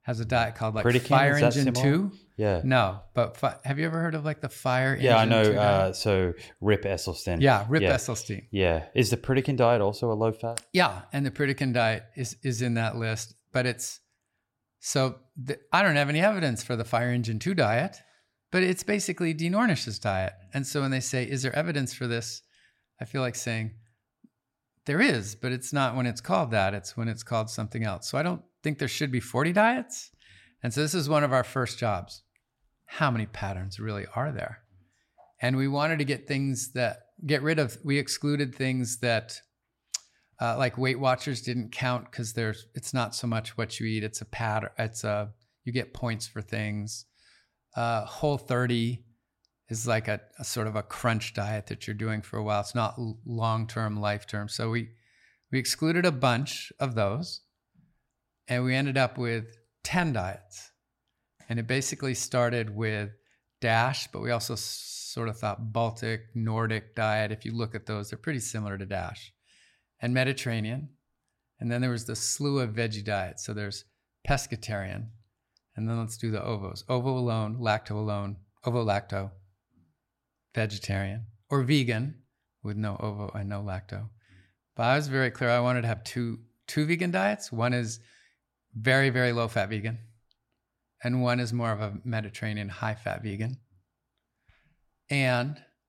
has a diet called like pritikin, Fire Engine 2. Yeah. No, but fi- have you ever heard of like the Fire Yeah, Engine I know. Uh so Rip Esselstein. Yeah. Rip yeah. Esselstein. Yeah. Is the pritikin diet also a low fat? Yeah. And the pritikin diet is is in that list, but it's so, the, I don't have any evidence for the Fire Engine 2 diet, but it's basically Dean Ornish's diet. And so, when they say, is there evidence for this? I feel like saying, there is, but it's not when it's called that. It's when it's called something else. So, I don't think there should be 40 diets. And so, this is one of our first jobs. How many patterns really are there? And we wanted to get things that get rid of, we excluded things that. Uh, like Weight Watchers didn't count because there's it's not so much what you eat it's a pattern it's a you get points for things. Uh, Whole 30 is like a, a sort of a crunch diet that you're doing for a while it's not long term life term so we we excluded a bunch of those and we ended up with ten diets and it basically started with Dash but we also sort of thought Baltic Nordic diet if you look at those they're pretty similar to Dash. And Mediterranean. And then there was the slew of veggie diets. So there's pescatarian. And then let's do the ovos ovo alone, lacto alone, ovo lacto, vegetarian, or vegan with no ovo and no lacto. But I was very clear I wanted to have two, two vegan diets. One is very, very low fat vegan, and one is more of a Mediterranean high fat vegan. And